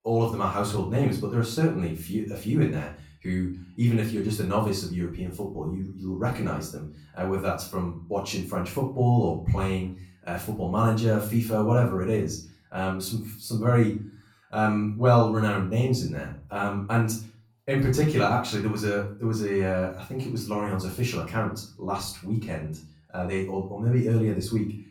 all of them are household names, but there are certainly a few, a few in there who, even if you're just a novice of European football, you will recognize them, uh, whether that's from watching French football or playing uh, football manager, FIFA, whatever it is. Um, some, some very um, well-renowned names in there. Um, and in particular, actually, there was a there was a uh, I think it was Lorient's official account last weekend. Uh, they or, or maybe earlier this week,